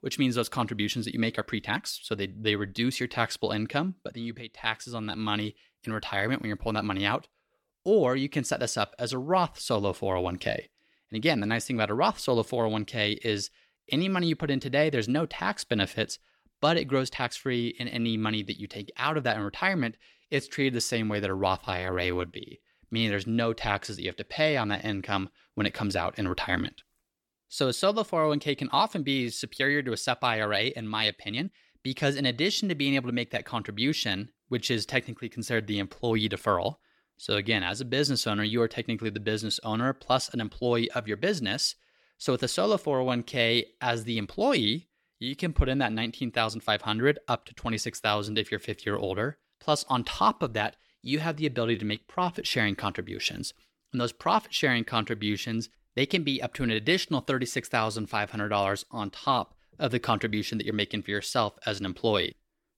which means those contributions that you make are pre tax. So they, they reduce your taxable income, but then you pay taxes on that money in retirement when you're pulling that money out. Or you can set this up as a Roth solo 401k. And again, the nice thing about a Roth solo 401k is any money you put in today, there's no tax benefits, but it grows tax free. And any money that you take out of that in retirement, it's treated the same way that a Roth IRA would be, meaning there's no taxes that you have to pay on that income when it comes out in retirement. So a solo four hundred one k can often be superior to a SEP IRA in my opinion because in addition to being able to make that contribution, which is technically considered the employee deferral. So again, as a business owner, you are technically the business owner plus an employee of your business. So with a solo four hundred one k as the employee, you can put in that nineteen thousand five hundred up to twenty six thousand if you're fifty or older. Plus on top of that, you have the ability to make profit sharing contributions, and those profit sharing contributions they can be up to an additional $36,500 on top of the contribution that you're making for yourself as an employee.